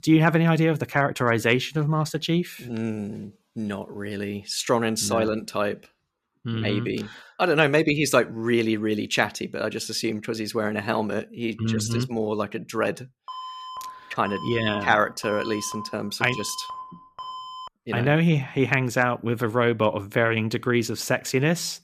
do you have any idea of the characterization of Master Chief? Mm, not really. Strong and silent no. type. Mm-hmm. Maybe. I don't know. Maybe he's like really, really chatty, but I just assume because he's wearing a helmet, he mm-hmm. just is more like a dread kind of yeah. character, at least in terms of I- just. You know. I know he he hangs out with a robot of varying degrees of sexiness.